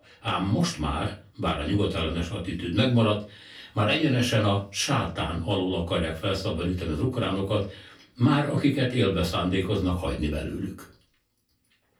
ám most már, bár a nyugat ellenes attitűd megmaradt, már egyenesen a sátán alól akarják felszabadítani az ukránokat, már akiket élve szándékoznak hagyni belőlük.